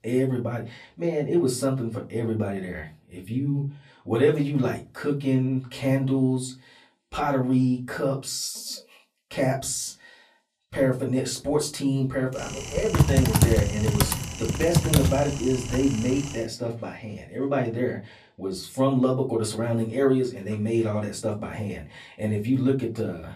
everybody man it was something for everybody there if you whatever you like cooking candles pottery cups caps paraphernalia sports team paraphernalia I mean everything was there and it was the best thing about it is they make that stuff by hand everybody there was from Lubbock or the surrounding areas and they made all that stuff by hand and if you look at uh, uh,